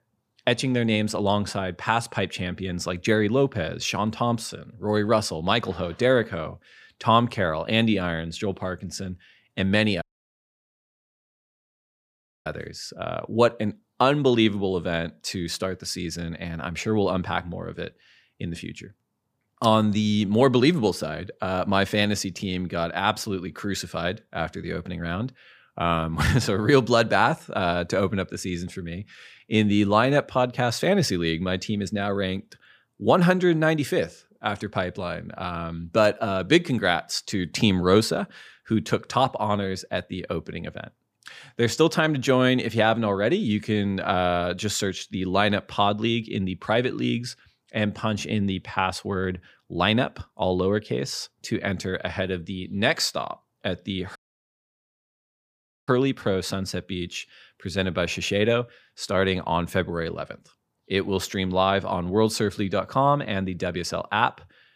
etching their names alongside past pipe champions like Jerry Lopez, Sean Thompson, Roy Russell, Michael Ho, Derek Ho, Tom Carroll, Andy Irons, Joel Parkinson. And many others. Uh, what an unbelievable event to start the season. And I'm sure we'll unpack more of it in the future. On the more believable side, uh, my fantasy team got absolutely crucified after the opening round. Um, so, a real bloodbath uh, to open up the season for me. In the lineup podcast Fantasy League, my team is now ranked 195th after Pipeline. Um, but uh, big congrats to Team Rosa, who took top honors at the opening event. There's still time to join. If you haven't already, you can uh, just search the lineup pod league in the private leagues and punch in the password lineup, all lowercase, to enter ahead of the next stop at the Hurley Pro Sunset Beach presented by Shishido starting on February 11th. It will stream live on worldsurfleague.com and the WSL app.